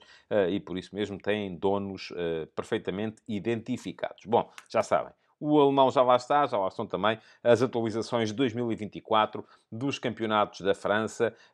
de uh, e por isso mesmo têm donos uh, perfeitamente identificados. Bom, já sabem. O alemão já lá está, já lá estão também as atualizações de 2024 dos campeonatos da França,